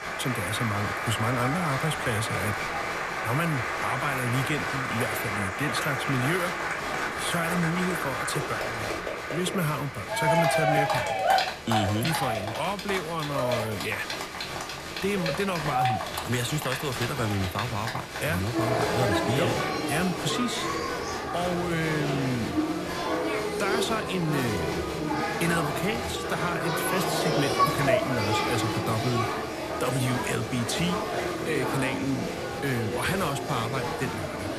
som det er så mange, på så mange andre arbejdspladser, at når man arbejder i weekenden, i hvert fald i den slags miljøer, så er der mulighed for at tage børn med. Hvis man har nogle børn, så kan man tage dem med på arbejde. Mm-hmm. De får en på opleveren, og øh, ja, det er, det er nok meget hyggeligt. Og men jeg synes også, det var fedt at være med min far på arbejde. Ja. Og min mor på arbejde, det var da skide sjovt. Jamen præcis. Og øh, der er så en... Øh, en advokat, der har et fast segment på kanalen også, altså på WLBT-kanalen, og han er også på arbejde den lørdag.